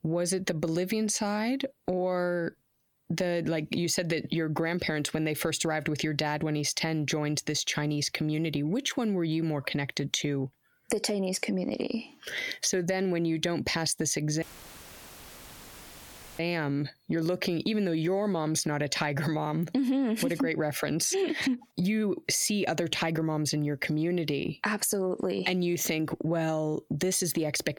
Was it the Bolivian side or the like? You said that your grandparents, when they first arrived with your dad when he's ten, joined this Chinese community. Which one were you more connected to? The Chinese community. So then, when you don't pass this exam, you're looking, even though your mom's not a tiger mom, mm-hmm. what a great reference. you see other tiger moms in your community. Absolutely. And you think, well, this is the